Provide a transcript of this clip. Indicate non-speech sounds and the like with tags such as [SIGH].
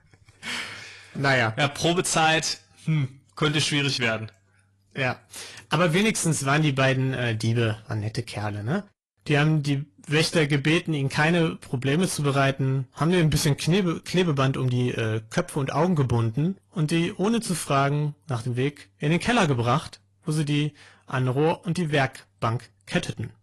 [LAUGHS] naja. Ja, Probezeit hm, könnte schwierig werden. Ja. Aber wenigstens waren die beiden äh, Diebe, waren nette Kerle, ne? Die haben die Wächter gebeten, ihnen keine Probleme zu bereiten, haben denen ein bisschen Klebe- Klebeband um die äh, Köpfe und Augen gebunden und die ohne zu fragen nach dem Weg in den Keller gebracht wo sie die Anrohr und die Werkbank ketteten.